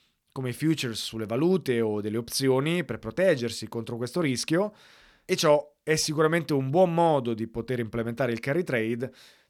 come i futures sulle valute o delle opzioni, per proteggersi contro questo rischio, e ciò è sicuramente un buon modo di poter implementare il carry trade,